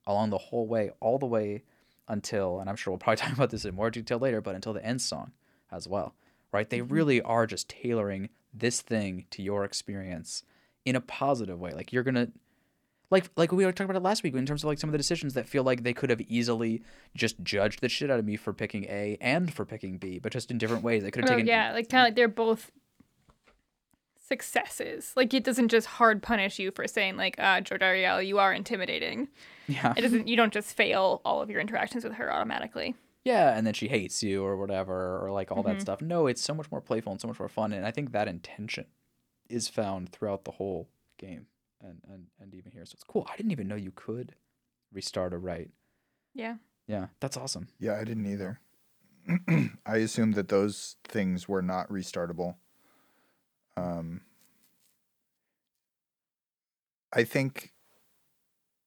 Along the whole way, all the way until and I'm sure we'll probably talk about this in more detail later, but until the end song as well. Right? They mm-hmm. really are just tailoring this thing to your experience in a positive way. Like you're gonna Like like we were talking about it last week in terms of like some of the decisions that feel like they could have easily just judged the shit out of me for picking A and for picking B, but just in different ways. They could have oh, taken. Yeah, like kinda like they're both successes like it doesn't just hard punish you for saying like uh jordariel you are intimidating yeah it doesn't you don't just fail all of your interactions with her automatically yeah and then she hates you or whatever or like all mm-hmm. that stuff no it's so much more playful and so much more fun and i think that intention is found throughout the whole game and and, and even here so it's cool i didn't even know you could restart a write. yeah yeah that's awesome yeah i didn't either i assumed that those things were not restartable um, I think